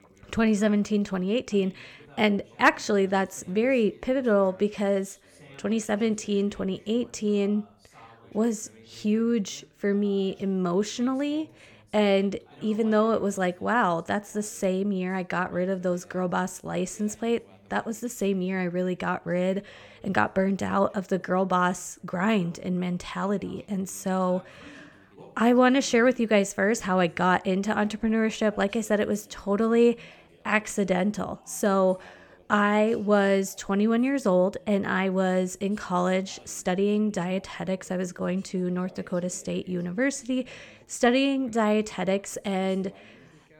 2018 and actually that's very pivotal because 2017 2018 was huge for me emotionally and even though it was like wow that's the same year i got rid of those girl boss license plates that was the same year I really got rid and got burned out of the girl boss grind and mentality. And so I want to share with you guys first how I got into entrepreneurship. Like I said, it was totally accidental. So I was 21 years old and I was in college studying dietetics. I was going to North Dakota State University studying dietetics. And